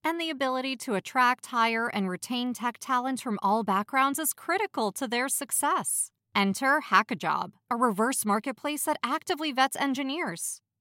and the ability to attract, hire, and retain tech talent from all backgrounds is critical to their success. Enter Hack a Job, a reverse marketplace that actively vets engineers.